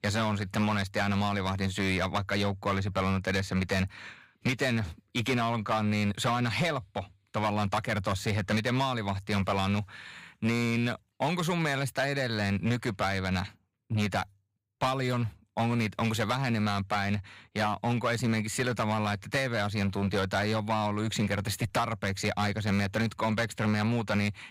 ja se on sitten monesti aina maalivahdin syy, ja vaikka joukko olisi pelannut edessä miten, miten ikinä onkaan, niin se on aina helppo tavallaan takertoa siihen, että miten maalivahti on pelannut, niin... Onko sun mielestä edelleen nykypäivänä niitä paljon, onko, niitä, onko se vähenemään päin ja onko esimerkiksi sillä tavalla, että TV-asiantuntijoita ei ole vaan ollut yksinkertaisesti tarpeeksi aikaisemmin, että nyt kun on Beckström ja muuta, niin